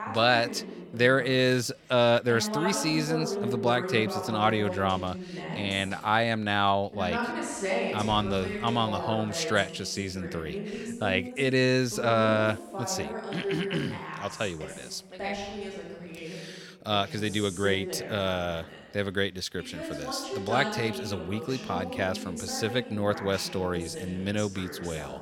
but there is uh there's 3 seasons of The Black Tapes. It's an audio drama and I am now like i'm on the i'm on the home stretch of season three like it is uh let's see i'll tell you what it is okay because uh, they do a great uh, they have a great description for this the black tapes is a weekly podcast from pacific northwest stories and minnow beats whale